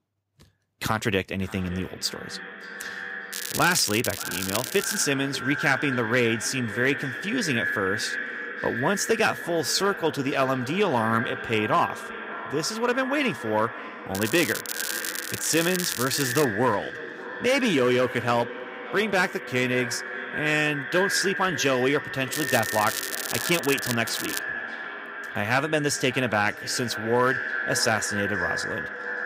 contradict anything in the old stories. Lastly, back to the email Fitz and Simmons recapping the raid seemed very confusing at first, but once they got full circle to the LMD alarm, it paid off. This is what I've been waiting for, only bigger Fitzsimmons versus the world. Maybe Yo Yo could help bring back the Koenigs. And don't sleep on Joey or potentially Deathlock. I can't wait till next week. I haven't been this taken aback since Ward assassinated Rosalind.